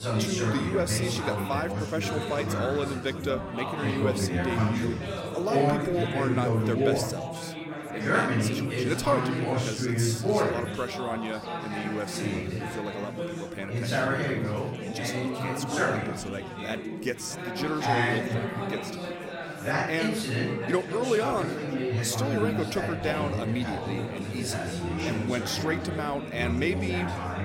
to the ufc she got five professional fights all in invicta making her ufc debut a lot of people are not their best selves in that situation. It's hard to be because there's a lot of pressure on you in the UFC. If you feel like a lot more people are paying attention, and like you just you can't screw it up. And so like that, that gets the jitters are a real thing. It gets to people, and you know early on, Stolyarenko took her down immediately and easily, yeah. and went yeah. straight to mount. And maybe